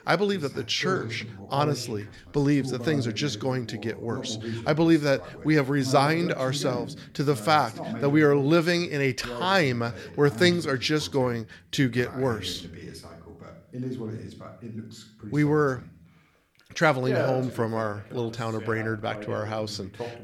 I believe that the church honestly believes that things are just going to get worse. I believe that we have resigned ourselves to the fact that we are living in a time where things are just going to get worse. We were traveling home from our little town of Brainerd back to our house, and